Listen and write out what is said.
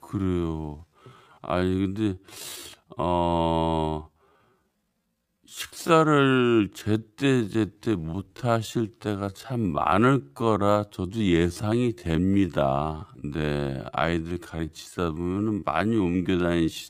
그래요. 아니, 근데, 어, 식사를 제때제때 제때 못 하실 때가 참 많을 거라 저도 예상이 됩니다. 근데 네, 아이들 가르치다 보면 많이 옮겨